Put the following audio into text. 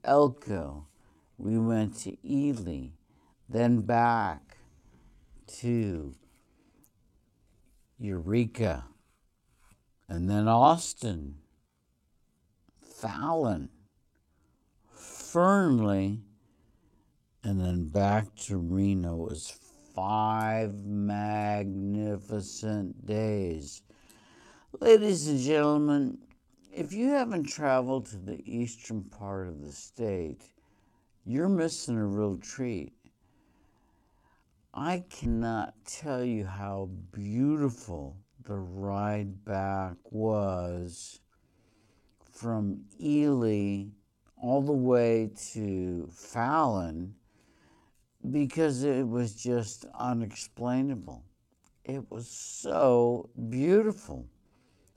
Elko we went to ely then back to eureka and then austin fallon firmly and then back to reno it was five magnificent days ladies and gentlemen if you haven't traveled to the eastern part of the state you're missing a real treat i cannot tell you how beautiful the ride back was from ely all the way to fallon because it was just unexplainable it was so beautiful.